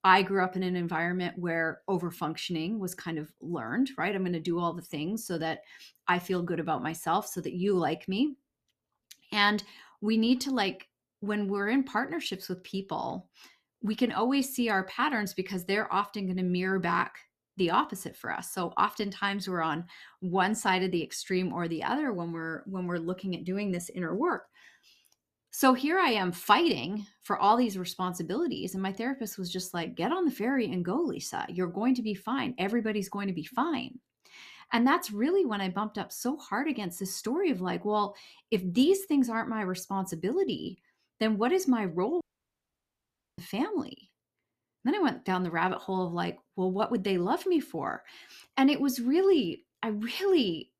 I grew up in an environment where overfunctioning was kind of learned, right? I'm going to do all the things so that I feel good about myself, so that you like me. And we need to like, when we're in partnerships with people, we can always see our patterns because they're often going to mirror back the opposite for us. So oftentimes we're on one side of the extreme or the other when we're when we're looking at doing this inner work. So here I am fighting for all these responsibilities. And my therapist was just like, get on the ferry and go, Lisa. You're going to be fine. Everybody's going to be fine. And that's really when I bumped up so hard against this story of like, well, if these things aren't my responsibility, then what is my role the family? And then I went down the rabbit hole of like, well, what would they love me for? And it was really, I really,